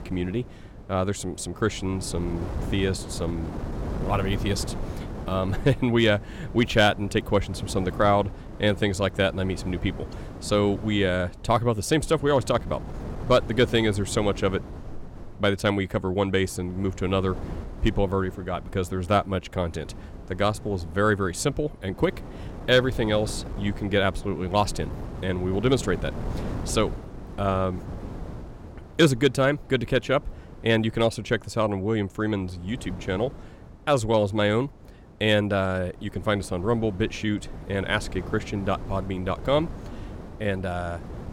community. Uh, there's some, some Christians, some theists, some a lot of atheists, um, and we, uh, we chat and take questions from some of the crowd and things like that. And I meet some new people, so we uh, talk about the same stuff we always talk about. But the good thing is, there's so much of it by the time we cover one base and move to another, people have already forgot because there's that much content. The gospel is very, very simple and quick, everything else you can get absolutely lost in, and we will demonstrate that. So, um, it was a good time, good to catch up, and you can also check this out on William Freeman's YouTube channel. As well as my own, and uh, you can find us on Rumble, BitShoot, and AskAChristian.Podbean.com. And